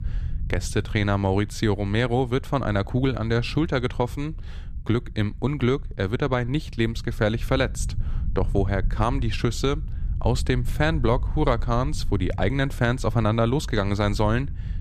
Gästetrainer Maurizio Romero wird von einer Kugel an der Schulter getroffen. Glück im Unglück, er wird dabei nicht lebensgefährlich verletzt. Doch woher kamen die Schüsse? Aus dem Fanblock Hurakans, wo die eigenen Fans aufeinander losgegangen sein sollen.